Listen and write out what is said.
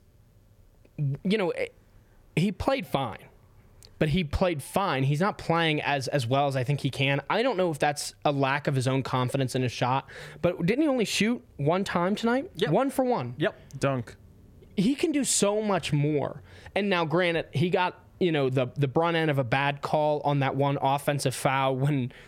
you know he played fine but he played fine. He's not playing as, as well as I think he can. I don't know if that's a lack of his own confidence in his shot. But didn't he only shoot one time tonight? Yep. One for one. Yep. Dunk. He can do so much more. And now granted, he got, you know, the the brunt end of a bad call on that one offensive foul when